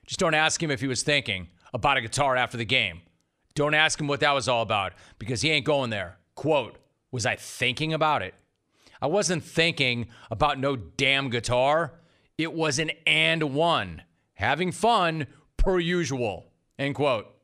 Just don't ask him if he was thinking about a guitar after the game. Don't ask him what that was all about because he ain't going there. Quote Was I thinking about it? I wasn't thinking about no damn guitar. It was an and one. having fun per usual. end quote